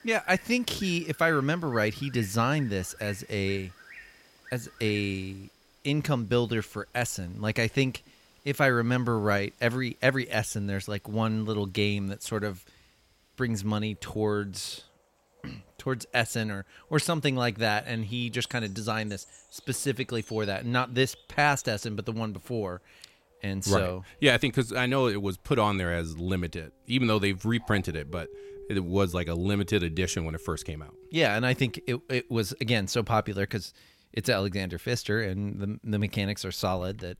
Yeah, I think he, if I remember right, he designed this as a as a income builder for Essen. Like I think. If I remember right, every every Essen there's like one little game that sort of brings money towards towards Essen or or something like that, and he just kind of designed this specifically for that, not this past Essen, but the one before. And so, right. yeah, I think because I know it was put on there as limited, even though they've reprinted it, but it was like a limited edition when it first came out. Yeah, and I think it it was again so popular because it's Alexander Pfister and the the mechanics are solid